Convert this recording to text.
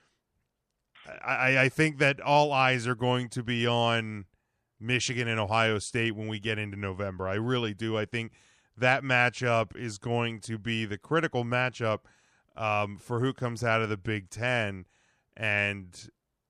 i i think that all eyes are going to be on michigan and ohio state when we get into november i really do i think that matchup is going to be the critical matchup um, for who comes out of the Big Ten, and